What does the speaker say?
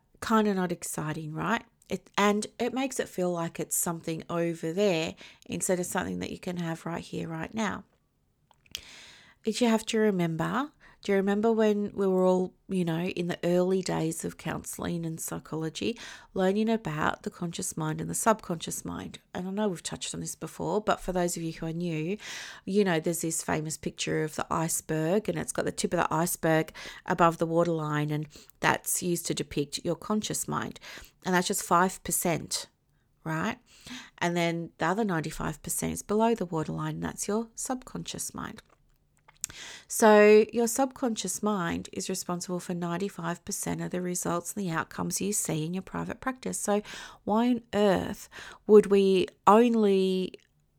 kind of not exciting, right? It, and it makes it feel like it's something over there instead of something that you can have right here, right now. But you have to remember. Do you remember when we were all, you know, in the early days of counseling and psychology, learning about the conscious mind and the subconscious mind? And I know we've touched on this before, but for those of you who are new, you know, there's this famous picture of the iceberg and it's got the tip of the iceberg above the waterline and that's used to depict your conscious mind. And that's just 5%, right? And then the other 95% is below the waterline and that's your subconscious mind. So your subconscious mind is responsible for 95% of the results and the outcomes you see in your private practice. So why on earth would we only,